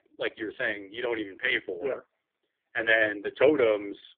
like you were saying, you don't even pay for. Yeah. And then the totems